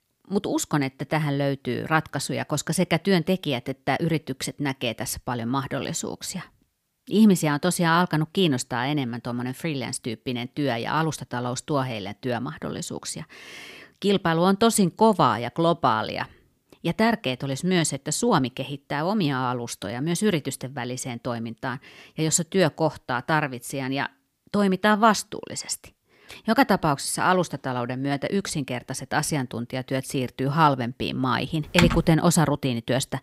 Mutta uskon, että tähän löytyy ratkaisuja, koska sekä työntekijät että yritykset näkee tässä paljon mahdollisuuksia. Ihmisiä on tosiaan alkanut kiinnostaa enemmän tuommoinen freelance-tyyppinen työ ja alustatalous tuo heille työmahdollisuuksia. Kilpailu on tosin kovaa ja globaalia, ja tärkeää olisi myös, että Suomi kehittää omia alustoja myös yritysten väliseen toimintaan, ja jossa työ kohtaa tarvitsijan ja toimitaan vastuullisesti. Joka tapauksessa alustatalouden myötä yksinkertaiset asiantuntijatyöt siirtyy halvempiin maihin, eli kuten osa rutiinityöstä